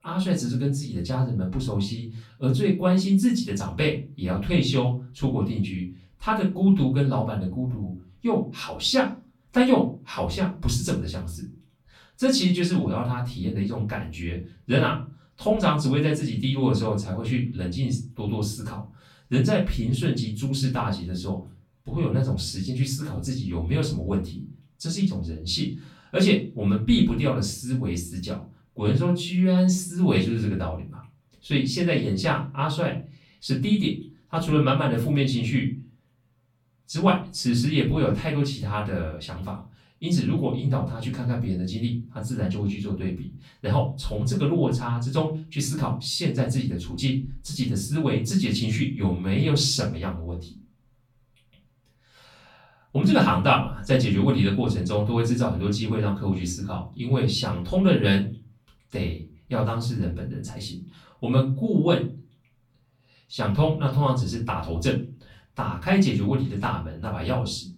阿帅只是跟自己的家人们不熟悉，而最关心自己的长辈也要退休出国定居。他的孤独跟老板的孤独又好像，但又好像不是这么的相似。这其实就是我要他体验的一种感觉。人啊，通常只会在自己低落的时候才会去冷静多多思考。人在平顺及诸事大吉的时候，不会有那种时间去思考自己有没有什么问题。这是一种人性，而且我们避不掉的思维死角。古人说“居安思危”，就是这个道理嘛。所以现在眼下，阿帅是低点，他除了满满的负面情绪之外，此时也不会有太多其他的想法。因此，如果引导他去看看别人的经历，他自然就会去做对比，然后从这个落差之中去思考现在自己的处境、自己的思维、自己的情绪有没有什么样的问题。我们这个行当啊，在解决问题的过程中，都会制造很多机会让客户去思考，因为想通的人得要当事人本人才行。我们顾问想通，那通常只是打头阵。打开解决问题的大门，那把钥匙